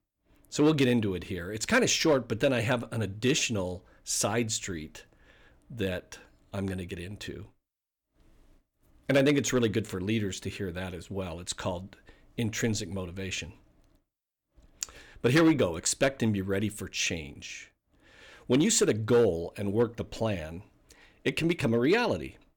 So we'll get into it here. It's kind of short, but then I have an additional side street that I'm going to get into. And I think it's really good for leaders to hear that as well. It's called intrinsic motivation. But here we go expect and be ready for change. When you set a goal and work the plan, it can become a reality.